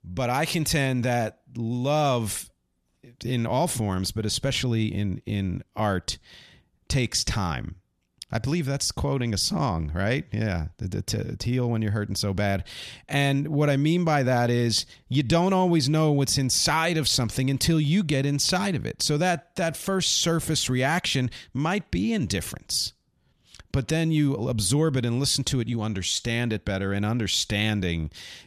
But I contend that love in all forms, but especially in, in art, takes time. I believe that's quoting a song, right? Yeah, the, the, the, to, to heal when you're hurting so bad. And what I mean by that is you don't always know what's inside of something until you get inside of it. So that, that first surface reaction might be indifference. But then you absorb it and listen to it, you understand it better. And understanding